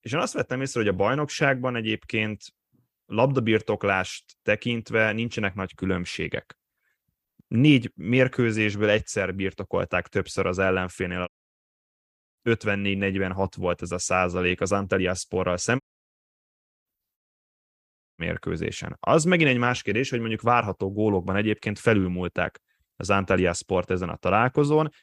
és én azt vettem észre, hogy a bajnokságban egyébként labdabirtoklást tekintve nincsenek nagy különbségek. Négy mérkőzésből egyszer birtokolták többször az ellenfélnél a 54-46 volt ez a százalék az Sporral. szemben, mérkőzésen. Az megint egy más kérdés, hogy mondjuk várható gólokban egyébként felülmúlták az Anteliasport ezen a találkozón,